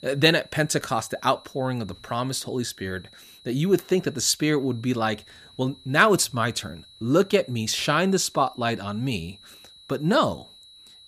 then at Pentecost, the outpouring of the promised Holy Spirit, that you would think that the Spirit would be like, Well, now it's my turn. Look at me, shine the spotlight on me. But no,